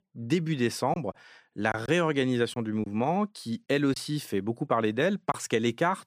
début décembre la réorganisation du mouvement qui elle aussi fait beaucoup parler d'elle parce qu'elle